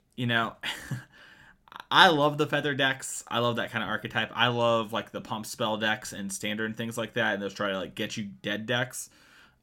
you know, I love the feather decks. I love that kind of archetype. I love like the pump spell decks and standard things like that, and those try to like get you dead decks.